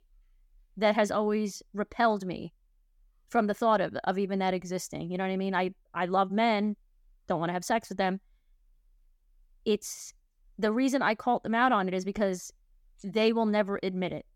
that has always repelled me from the thought of of even that existing you know what i mean i i love men don't want to have sex with them it's the reason i called them out on it is because they will never admit it